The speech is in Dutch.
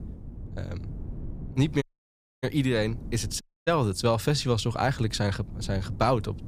niet meer iedereen is hetzelfde, terwijl festivals nog eigenlijk zijn, ge- zijn gebouwd op